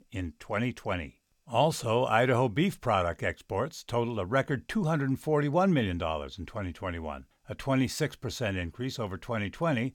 in 2020. Also, Idaho beef product exports totaled a record $241 million in 2021 a 26% increase over